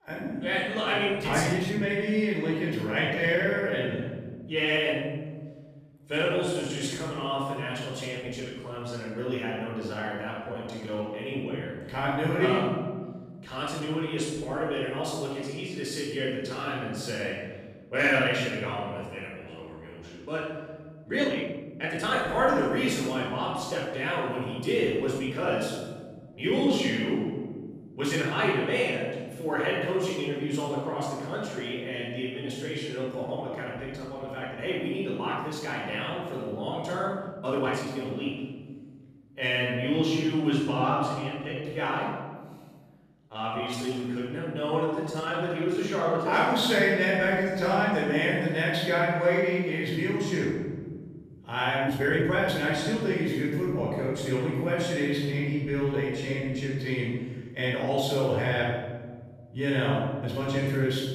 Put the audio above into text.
And, I mean, Timing issue, maybe, and Lincoln's right there. and Yeah, and. Venables was just coming off a national championship at Clemson and really had no desire at that point to go anywhere. Continuity? Uh, continuity is part of it. And also, look, it's easy to sit here at the time and say, well, they should have gone with Venables over Muleshoe. But really, at the time, part of the reason why Bob stepped down when he did was because Muleshoe. Was in high demand for head coaching interviews all across the country, and the administration at Oklahoma kind of picked up on the fact that, hey, we need to lock this guy down for the long term, otherwise, he's going to leave. And Muleshoe was Bob's hand picked guy. Obviously, we couldn't have known at the time that he was a charlatan. I was saying that back at the time that, man, the next guy in waiting is Muleshoe. I was very impressed, and I still think he's a good football coach. The only question is can he build a championship team? And also, have you know, as much interest